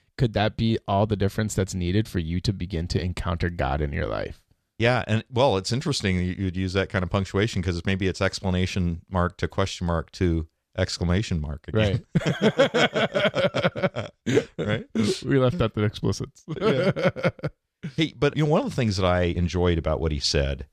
Could that be all the difference that's needed for you to begin to encounter God in your life? Yeah, and well, it's interesting you'd use that kind of punctuation because maybe it's explanation mark to question mark to exclamation mark. Again. Right? right? we left out the expletives. hey, but you know one of the things that I enjoyed about what he said